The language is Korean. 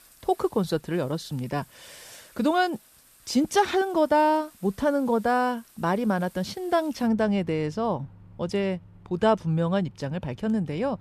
토크 콘서트를 열었습니다. 그동안 진짜 하는 거다, 못 하는 거다, 말이 많았던 신당 창당에 대해서 어제 보다 분명한 입장을 밝혔는데요.